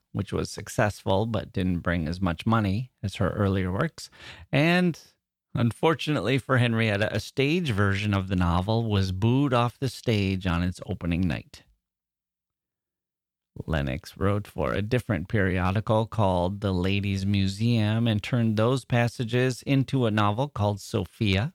Which was successful but didn't bring as much money as her earlier works. And unfortunately for Henrietta, a stage version of the novel was booed off the stage on its opening night. Lennox wrote for a different periodical called The Ladies' Museum and turned those passages into a novel called Sophia.